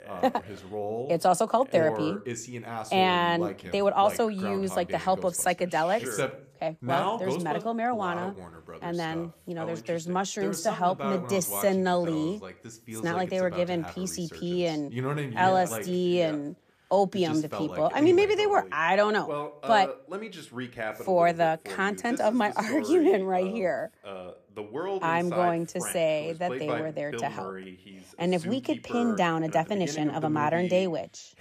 it's also called therapy, and they would also use like the help of psychedelics. Okay? Well, there's medical marijuana. And then, you know, there's, there's mushrooms to help medicinally. It's not like they were given PCP and LSD and opium to people. I mean, maybe they were. I don't know. But for the content of my argument right here, I'm going to say that they were there to help. And if we could pin down a definition of a modern day witch,